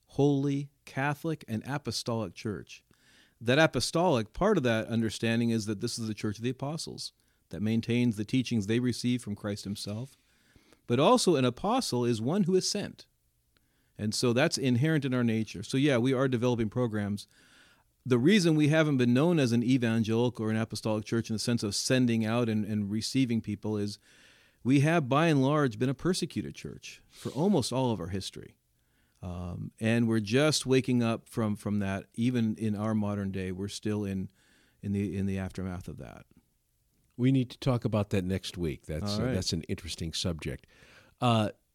holy Catholic and apostolic church. That apostolic part of that understanding is that this is the church of the apostles that maintains the teachings they receive from Christ Himself. But also, an apostle is one who is sent. And so, that's inherent in our nature. So, yeah, we are developing programs. The reason we haven't been known as an evangelical or an apostolic church in the sense of sending out and, and receiving people is. We have, by and large, been a persecuted church for almost all of our history, um, and we're just waking up from from that. Even in our modern day, we're still in, in the in the aftermath of that. We need to talk about that next week. That's, right. uh, that's an interesting subject.